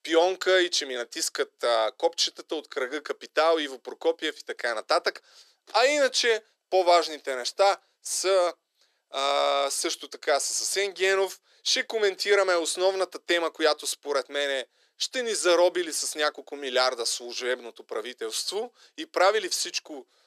пионка и че ми натискат а, копчетата от кръга Капитал, Иво Прокопиев и така нататък. А иначе, по-важните неща са а, също така с Генов. Ще коментираме основната тема, която според мен е ще ни заробили с няколко милиарда служебното правителство и правили всичко